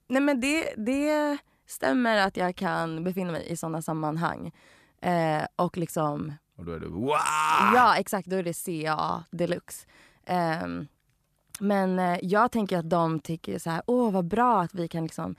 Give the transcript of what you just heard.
Nej, men det. Det stämmer att jag kan befinna mig i såna sammanhang. Eh, och liksom... Och då är det wow! Ja, exakt. Då är det CA deluxe. Eh, men jag tänker att de tycker så här. Åh vad bra att Vi, kan liksom...